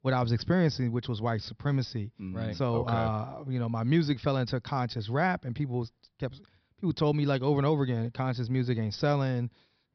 what I was experiencing, which was white supremacy mm-hmm. right so okay. uh you know my music fell into conscious rap, and people kept people told me like over and over again, conscious music ain't selling,